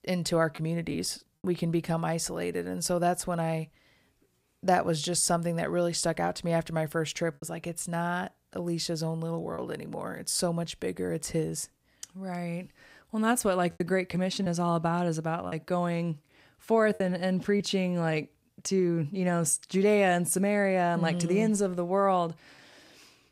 into our communities, we can become isolated. And so that's when I, that was just something that really stuck out to me after my first trip was like, it's not Alicia's own little world anymore. It's so much bigger. It's his. Right. Well, and that's what like the Great Commission is all about. Is about like going forth and and preaching like to you know Judea and Samaria and mm-hmm. like to the ends of the world.